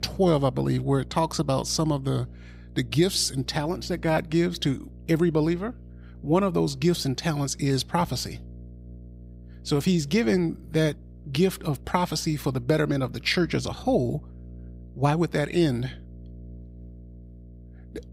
12, I believe, where it talks about some of the, the gifts and talents that God gives to every believer, one of those gifts and talents is prophecy. So if he's giving that gift of prophecy for the betterment of the church as a whole, why would that end?